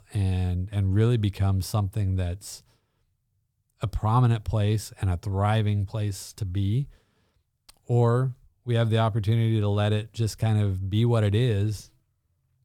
and and really become something that's a prominent place and a thriving place to be or we have the opportunity to let it just kind of be what it is